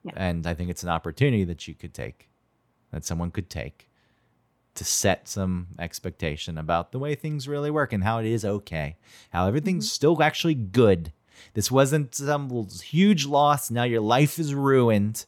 And I think it's an opportunity that you could take that someone could take to set some expectation about the way things really work and how it is okay, how everything's mm-hmm. still actually good. This wasn't some huge loss, now your life is ruined.